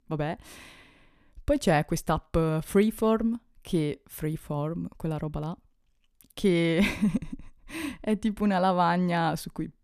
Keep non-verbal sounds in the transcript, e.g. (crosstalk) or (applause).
vabbè. Poi c'è quest'app Freeform, che freeform, quella roba là, che (ride) è tipo una lavagna su cui